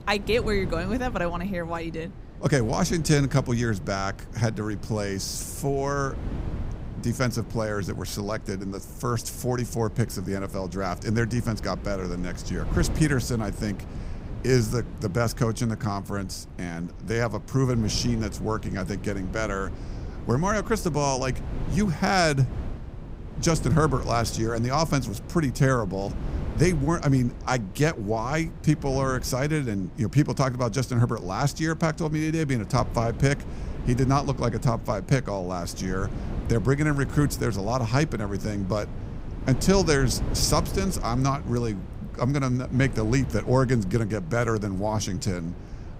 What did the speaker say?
I get where you're going with that, but I want to hear why you did. Okay, Washington a couple years back had to replace four. Defensive players that were selected in the first 44 picks of the NFL draft, and their defense got better the next year. Chris Peterson, I think, is the the best coach in the conference, and they have a proven machine that's working. I think getting better. Where Mario Cristobal, like you had Justin Herbert last year, and the offense was pretty terrible. They weren't. I mean, I get why people are excited, and you know, people talked about Justin Herbert last year, Pac-12 Media Day, being a top five pick. He did not look like a top five pick all last year they're bringing in recruits there's a lot of hype and everything but until there's substance i'm not really i'm gonna make the leap that oregon's gonna get better than washington